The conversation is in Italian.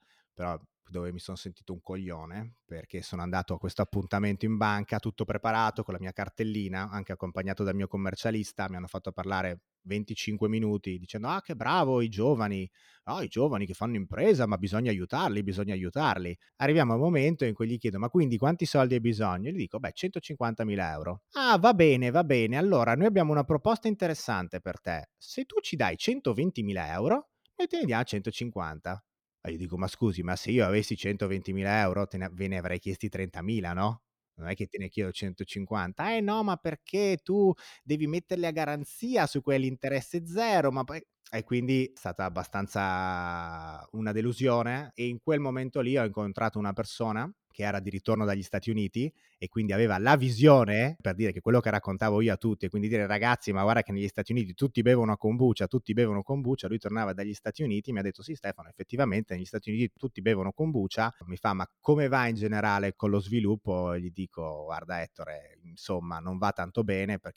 però dove mi sono sentito un coglione, perché sono andato a questo appuntamento in banca, tutto preparato con la mia cartellina, anche accompagnato dal mio commercialista, mi hanno fatto parlare 25 minuti dicendo, ah che bravo i giovani, oh, i giovani che fanno impresa, ma bisogna aiutarli, bisogna aiutarli. Arriviamo al momento in cui gli chiedo, ma quindi quanti soldi hai bisogno? E gli dico, beh, 150.000 euro. Ah, va bene, va bene, allora noi abbiamo una proposta interessante per te. Se tu ci dai 120.000 euro, noi te ne diamo 150. Ma ah, io dico, ma scusi, ma se io avessi 120.000 euro ve ne avrei chiesti 30.000, no? Non è che te ne chiedo 150. Eh no, ma perché tu devi metterle a garanzia su quell'interesse zero, ma poi e quindi è stata abbastanza una delusione e in quel momento lì ho incontrato una persona che era di ritorno dagli Stati Uniti e quindi aveva la visione, per dire che quello che raccontavo io a tutti, e quindi dire "Ragazzi, ma guarda che negli Stati Uniti tutti bevono a kombucha, tutti bevono kombucha". Lui tornava dagli Stati Uniti e mi ha detto "Sì Stefano, effettivamente negli Stati Uniti tutti bevono kombucha". Mi fa "Ma come va in generale con lo sviluppo?". e gli dico "Guarda Ettore, insomma, non va tanto bene